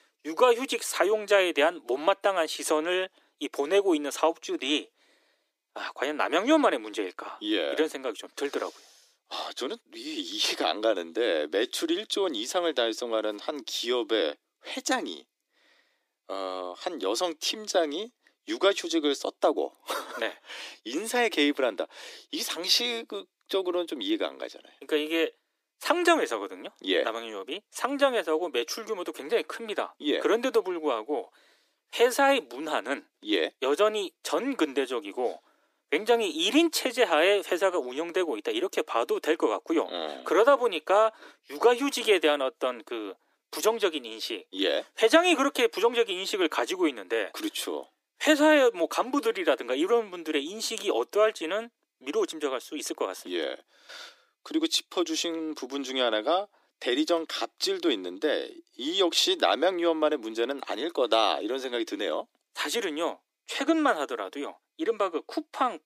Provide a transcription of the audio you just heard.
육아휴직 사용자에 대한 못마땅한 시선을 이 보내고 있는 사업주들이 아~ 과연 남양료만의 문제일까 예. 이런 생각이 좀 들더라고요 아~ 저는 이해가 안 가는데 매출 (1조 원) 이상을 달성하는 한 기업의 회장이 어~ 한 여성 팀장이 육아휴직을 썼다고 네 인사에 개입을 한다 이 상식적으로는 좀 이해가 안 가잖아요 그러니까 이게 상장 회사거든요. 나방 예. 유업이 상장 회사고 매출 규모도 굉장히 큽니다. 예. 그런데도 불구하고 회사의 문화는 예. 여전히 전근대적이고 굉장히 일인 체제 하에 회사가 운영되고 있다 이렇게 봐도 될것 같고요. 음. 그러다 보니까 육아 휴직에 대한 어떤 그 부정적인 인식 예. 회장이 그렇게 부정적인 인식을 가지고 있는데 그렇죠. 회사의 뭐 간부들이라든가 이런 분들의 인식이 어떠할지는 미루어 짐작할 수 있을 것 같습니다. 예. 그리고 짚어주신 부분 중에 하나가 대리점 갑질도 있는데 이 역시 남양유업만의 문제는 아닐 거다 이런 생각이 드네요. 사실은요 최근만 하더라도요 이른바 그 쿠팡